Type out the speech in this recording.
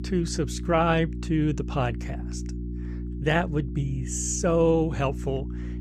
to subscribe to the podcast. That would be so helpful